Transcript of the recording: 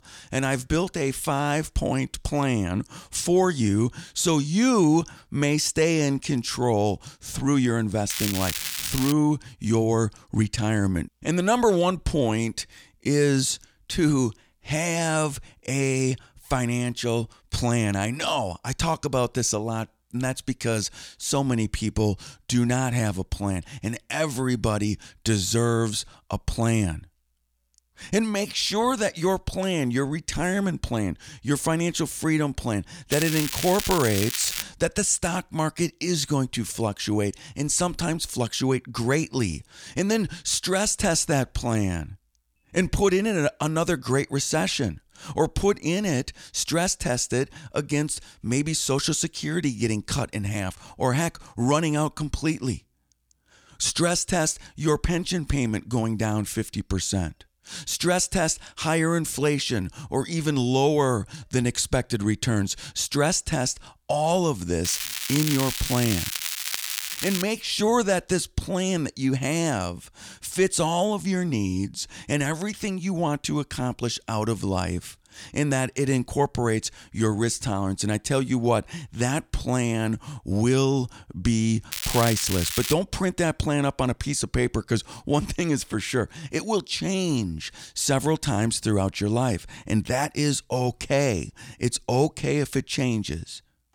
And I've built a five point plan for you so you may stay in control through your investing life, through your retirement. And the number one point is to have a financial plan. I know I talk about this a lot. And that's because so many people do not have a plan, and everybody deserves a plan. And make sure that your plan, your retirement plan, your financial freedom plan, that it incorporates that the stock market is going to fluctuate and sometimes fluctuate greatly. And then stress test that plan. And put in it another great recession, or put in it, stress test it against maybe Social Security getting cut in half or heck, running out completely. Stress test your pension payment going down 50%. Stress test higher inflation or even lower than expected returns. Stress test all of this in your plan. And make sure that this plan that you have fits all of your needs and everything you want to accomplish out of life, and that it incorporates your risk tolerance. And I tell you what, that plan will be priceless. But don't print that plan up on a piece of paper because one thing is for sure it will change several times throughout your life. And that is okay. It's okay if it changes.